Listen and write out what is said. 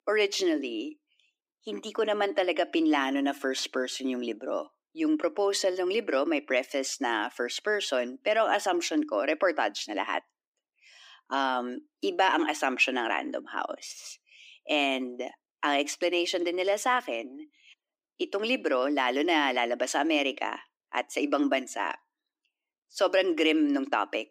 originally, hindi ko naman talaga pinlano na first person yung libro. Yung proposal ng libro, may preface na first person, pero ang assumption ko, reportage na lahat. Um, iba ang assumption ng Random House. And... Ang explanation din nila sa akin, itong libro, lalo na lalabas sa Amerika at sa ibang bansa, sobrang grim ng